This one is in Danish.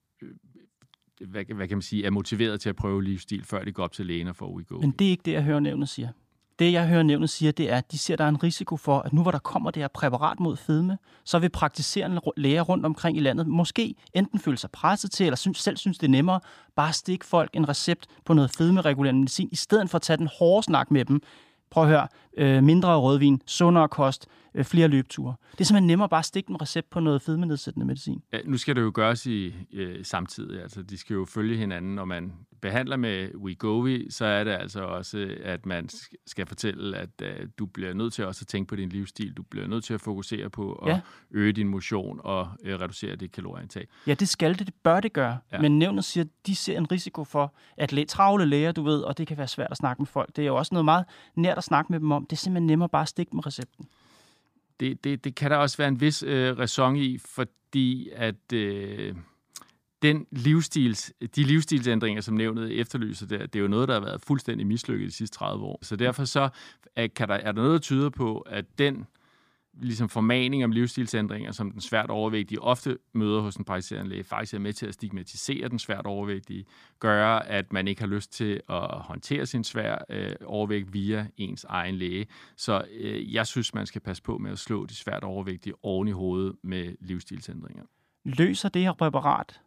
Øh, hvad kan man sige, er motiveret til at prøve livsstil, før de går op til lægen for får Men det er ikke det, jeg hører nævnet siger. Det, jeg hører nævnet siger, det er, at de ser, der er en risiko for, at nu hvor der kommer det her præparat mod fedme, så vil praktiserende læger rundt omkring i landet måske enten føle sig presset til, eller selv synes, det er nemmere, bare at stikke folk en recept på noget fedmeregulerende medicin, i stedet for at tage den hårde snak med dem, Prøv at høre øh, mindre rødvin, sundere kost, øh, flere løbture. Det er simpelthen nemmere bare at stikke en recept på noget fedme medicin. Ja, nu skal det jo gøres i øh, samtidig. Altså, de skal jo følge hinanden, når man behandler med Wigovi we we, så er det altså også, at man skal fortælle, at, at du bliver nødt til også at tænke på din livsstil. Du bliver nødt til at fokusere på at ja. øge din motion og reducere det kalorieindtag. Ja, det skal det. Det bør det gøre. Ja. Men nævnet siger, at de ser en risiko for at lægge travle læger, du ved, og det kan være svært at snakke med folk. Det er jo også noget meget nært at snakke med dem om. Det er simpelthen nemmere bare at stikke med recepten. Det, det, det kan der også være en vis uh, raison i, fordi at... Uh... Den livsstils, de livsstilsændringer, som nævnet efterlyser, det, det er jo noget, der har været fuldstændig mislykket de sidste 30 år. Så derfor så kan der, er der noget at der tyde på, at den ligesom formaning om livsstilsændringer, som den svært overvægtige ofte møder hos en praktiserende læge, faktisk er med til at stigmatisere den svært overvægtige, gøre, at man ikke har lyst til at håndtere sin svært øh, overvægt via ens egen læge. Så øh, jeg synes, man skal passe på med at slå de svært overvægtige oven i hovedet med livsstilsændringer. Løser det her præparat,